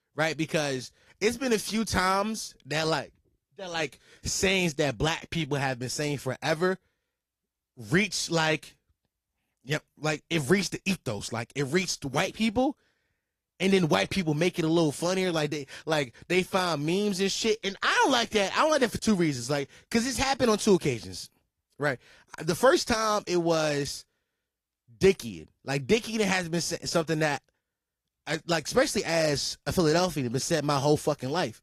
right? Because it's been a few times that like that like sayings that black people have been saying forever, reach like, yep, like it reached the ethos, like it reached white people and then white people make it a little funnier like they like they find memes and shit and i don't like that i don't like that for two reasons like because it's happened on two occasions right the first time it was dickie like dickie has been something that I, like especially as a philadelphian it been said my whole fucking life